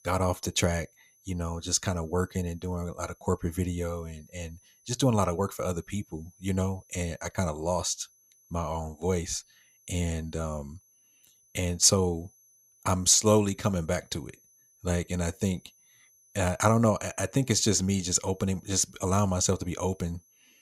got off the track you know just kind of working and doing a lot of corporate video and and just doing a lot of work for other people you know and i kind of lost my own voice and um and so i'm slowly coming back to it like and i think i don't know i think it's just me just opening just allowing myself to be open